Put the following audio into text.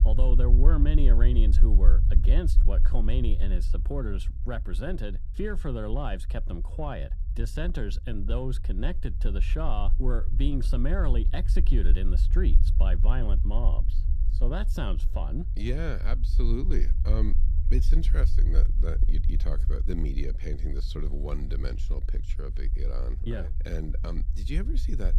Although there were many Iranians who were against what Khomeini and his supporters represented, fear for their lives kept them quiet. Dissenter's and those connected to the Shah were being summarily executed in the streets by violent mobs. So that sounds fun. Yeah, absolutely. Um it's interesting that that you, you talk about the media painting this sort of one-dimensional picture of Iran. Right? Yeah. And um, did you ever see that